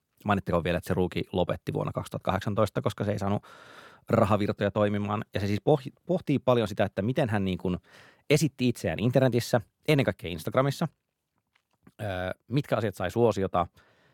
Mainittakoon vielä, että se ruuki lopetti vuonna 2018, koska se ei saanut rahavirtoja toimimaan. Ja se siis pohtii paljon sitä, että miten hän niin kuin esitti itseään internetissä, ennen kaikkea Instagramissa, mitkä asiat sai suosiota.